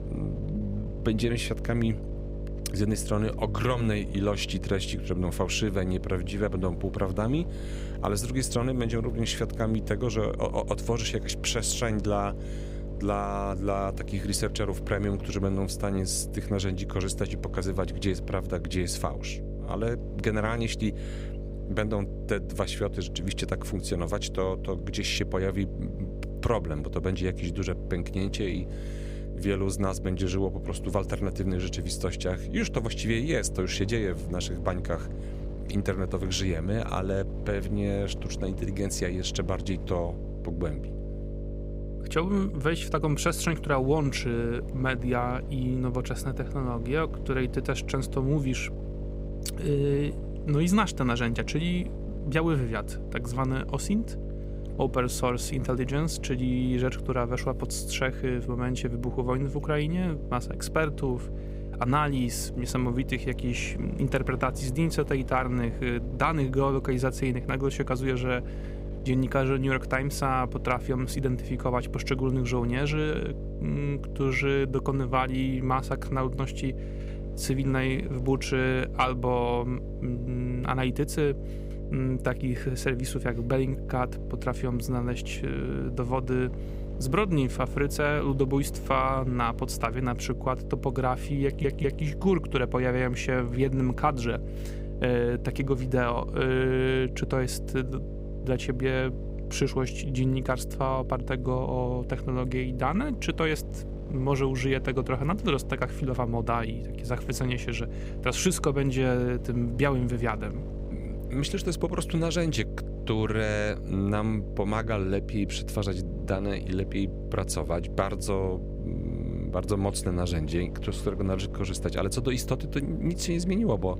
będziemy świadkami. Z jednej strony ogromnej ilości treści, które będą fałszywe, nieprawdziwe, będą półprawdami, ale z drugiej strony będziemy również świadkami tego, że otworzy się jakaś przestrzeń dla, dla, dla takich researcherów premium, którzy będą w stanie z tych narzędzi korzystać i pokazywać, gdzie jest prawda, gdzie jest fałsz. Ale generalnie, jeśli będą te dwa światy rzeczywiście tak funkcjonować, to, to gdzieś się pojawi problem, bo to będzie jakieś duże pęknięcie i Wielu z nas będzie żyło po prostu w alternatywnych rzeczywistościach. Już to właściwie jest, to już się dzieje, w naszych bańkach internetowych żyjemy, ale pewnie sztuczna inteligencja jeszcze bardziej to pogłębi. Chciałbym wejść w taką przestrzeń, która łączy media i nowoczesne technologie, o której Ty też często mówisz. No i znasz te narzędzia, czyli Biały Wywiad, tak zwany Osint. Open Source Intelligence, czyli rzecz, która weszła pod strzechy w momencie wybuchu wojny w Ukrainie. Masa ekspertów, analiz, niesamowitych jakichś interpretacji zdjęć satelitarnych, danych geolokalizacyjnych. Nagle się okazuje, że dziennikarze New York Timesa potrafią zidentyfikować poszczególnych żołnierzy, którzy dokonywali masak na ludności cywilnej w Buczy, albo analitycy. Takich serwisów jak Bellingcat potrafią znaleźć dowody zbrodni w Afryce, ludobójstwa na podstawie na przykład topografii jakichś gór, które pojawiają się w jednym kadrze y, takiego wideo. Y, czy to jest dla Ciebie przyszłość dziennikarstwa opartego o technologię i dane? Czy to jest może użyję tego trochę nadwrost, taka chwilowa moda i takie zachwycenie się, że teraz wszystko będzie tym białym wywiadem? Myślę, że to jest po prostu narzędzie, które nam pomaga lepiej przetwarzać dane i lepiej pracować. Bardzo, bardzo mocne narzędzie, z którego należy korzystać. Ale co do istoty, to nic się nie zmieniło, bo